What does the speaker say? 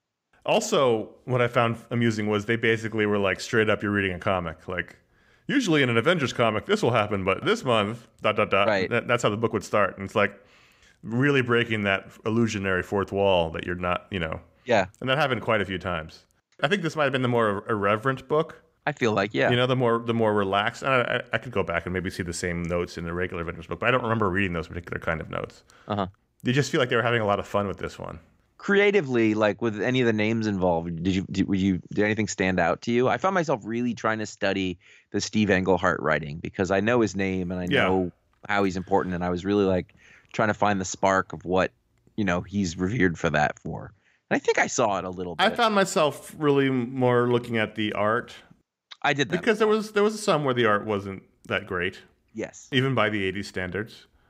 Also, what I found amusing was they basically were like straight up, you're reading a comic. Like, usually in an Avengers comic, this will happen, but this month, dot, dot, dot, right. that's how the book would start. And it's like really breaking that illusionary fourth wall that you're not, you know. Yeah. And that happened quite a few times. I think this might have been the more irreverent book. I feel like yeah. You know the more the more relaxed. And I I could go back and maybe see the same notes in the regular vendor's book, but I don't remember reading those particular kind of notes. Uh-huh. They just feel like they were having a lot of fun with this one. Creatively, like with any of the names involved, did you did you did anything stand out to you? I found myself really trying to study the Steve Englehart writing because I know his name and I know yeah. how he's important and I was really like trying to find the spark of what, you know, he's revered for that for. And I think I saw it a little bit. I found myself really more looking at the art. I did them. because there was there was some where the art wasn't that great. Yes, even by the '80s standards.